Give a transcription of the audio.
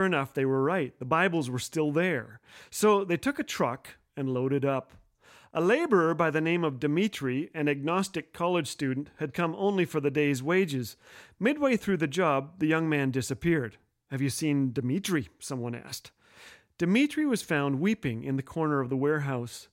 enough they were right. The Bibles were still there. So they took a truck and loaded up a labourer by the name of Dmitri an agnostic college student had come only for the day's wages midway through the job the young man disappeared have you seen dmitri someone asked dmitri was found weeping in the corner of the warehouse